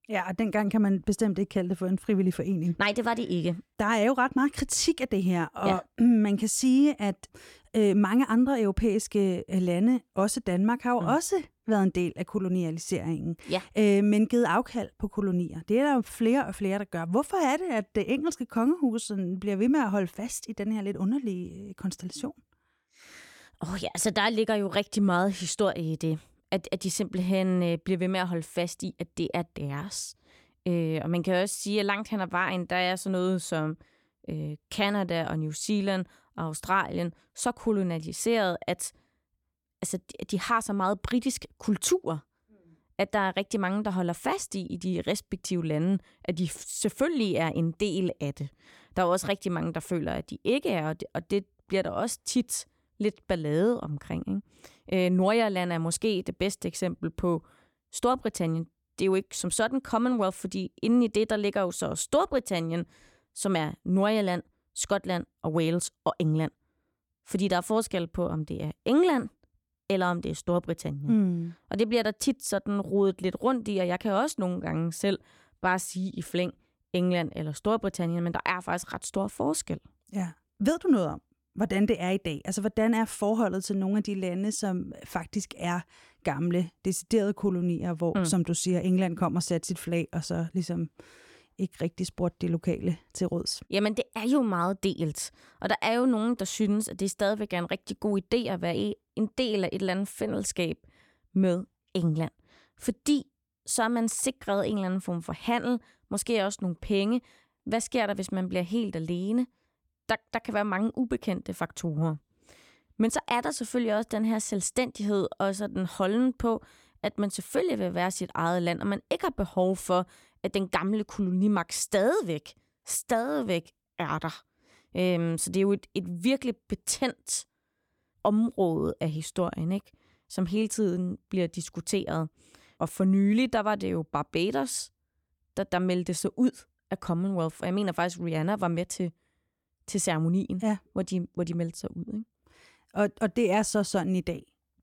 Ja, og dengang kan man bestemt ikke kalde det for en frivillig forening. Nej, det var det ikke. Der er jo ret meget kritik af det her, og ja. man kan sige, at øh, mange andre europæiske lande, også Danmark, har jo mm. også været en del af kolonialiseringen, ja. men givet afkald på kolonier. Det er der jo flere og flere, der gør. Hvorfor er det, at det engelske kongehus bliver ved med at holde fast i den her lidt underlige konstellation? Oh, ja, så Der ligger jo rigtig meget historie i det, at, at de simpelthen bliver ved med at holde fast i, at det er deres. Og man kan også sige, at langt hen ad vejen, der er sådan noget som Canada og New Zealand og Australien, så kolonialiseret, at at altså, de har så meget britisk kultur, at der er rigtig mange, der holder fast i, i de respektive lande, at de selvfølgelig er en del af det. Der er også rigtig mange, der føler, at de ikke er, og det bliver der også tit lidt ballade omkring. Ikke? Øh, Nordjylland er måske det bedste eksempel på Storbritannien. Det er jo ikke som sådan Commonwealth, fordi inden i det, der ligger jo så Storbritannien, som er Nordjylland, Skotland og Wales og England. Fordi der er forskel på, om det er England. Eller om det er Storbritannien. Mm. Og det bliver der tit sådan rodet lidt rundt i, og jeg kan også nogle gange selv bare sige i flæng England eller Storbritannien, men der er faktisk ret stor forskel. Ja. Ved du noget om, hvordan det er i dag? Altså hvordan er forholdet til nogle af de lande, som faktisk er gamle deciderede kolonier, hvor mm. som du siger, England kommer sat sit flag, og så ligesom ikke rigtig spurgt det lokale til råds. Jamen, det er jo meget delt. Og der er jo nogen, der synes, at det stadigvæk er en rigtig god idé at være en del af et eller andet fællesskab med England. Fordi så er man sikret en eller anden form for handel, måske også nogle penge. Hvad sker der, hvis man bliver helt alene? Der, der kan være mange ubekendte faktorer. Men så er der selvfølgelig også den her selvstændighed og så den holden på, at man selvfølgelig vil være sit eget land, og man ikke har behov for, at den gamle kolonimagt stadigvæk, stadigvæk er der. så det er jo et, et virkelig betændt område af historien, ikke? som hele tiden bliver diskuteret. Og for nylig, der var det jo Barbados, der, der meldte sig ud af Commonwealth. Og jeg mener faktisk, at Rihanna var med til, til ceremonien, ja. hvor, de, hvor de meldte sig ud. Ikke? Og, og det er så sådan i dag,